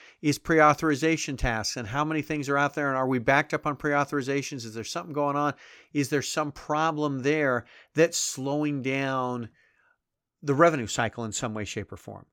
is pre-authorization tasks and how many things are out there. And are we backed up on pre-authorizations? Is there something going on? Is there some problem there that's slowing down? The revenue cycle in some way, shape, or form.